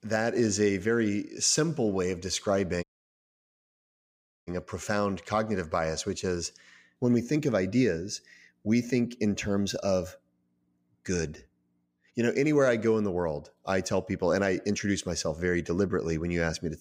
that is a very simple way of describing a profound cognitive bias, which is when we think of ideas we think in terms of good. you know, anywhere i go in the world, i tell people, and i introduce myself very deliberately when you ask me to